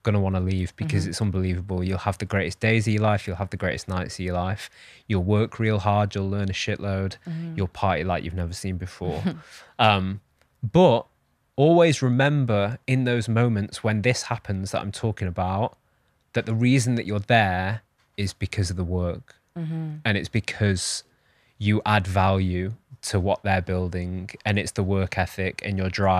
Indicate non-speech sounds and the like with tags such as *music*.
going to want to leave because mm-hmm. it's unbelievable. You'll have the greatest days of your life, you'll have the greatest nights of your life, you'll work real hard, you'll learn a shitload, mm. you'll party like you've never seen before. *laughs* um, but always remember in those moments when this happens that I'm talking about that the reason that you're there is because of the work mm-hmm. and it's because. You add value to what they're building. And it's the work ethic and your